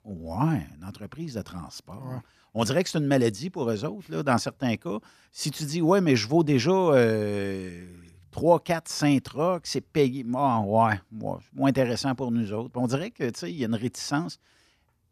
ouais, une entreprise de transport. Ouais. On dirait que c'est une maladie pour eux autres, là, dans certains cas. Si tu dis, ouais, mais je vaux déjà. Euh, 3, 4, 5 trucs, c'est payé. Moi, oh, ouais, moi, ouais. moins intéressant pour nous autres. On dirait qu'il y a une réticence.